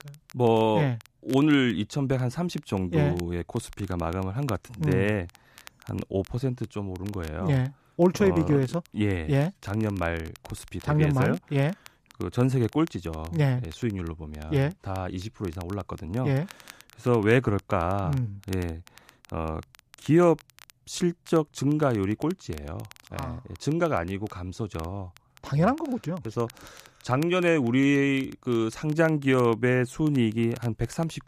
뭐 네. 오늘 2 1 30 정도의 네. 코스피가 마감을 한것 같은데. 음. 한5%좀 오른 거예요. 예. 올 초에 어, 비교해서? 예. 작년 말 코스피 대비해서요. 말? 예. 그전 세계 꼴찌죠. 예. 수익률로 보면 예. 다20% 이상 올랐거든요. 예. 그래서 왜 그럴까? 음. 예. 어, 기업 실적 증가율이 꼴찌예요. 아. 예. 증가가 아니고 감소죠. 당연한 건 거죠. 그래서 작년에 우리 그 상장 기업의 순이익이 한